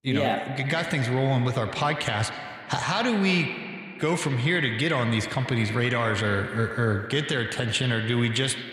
you know yeah. got things rolling with our podcast. H- how do we go from here to get on these companies' radars or or, or get their attention, or do we just